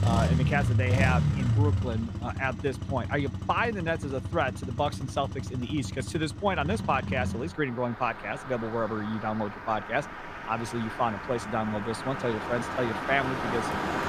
Uh, and the cast that they have in Brooklyn uh, at this point. Are you buying the Nets as a threat to the Bucks and Celtics in the East? Because to this point on this podcast, at least, Green and Growing podcast available wherever you download your podcast. Obviously, you find a place to download this one. Tell your friends, tell your family, because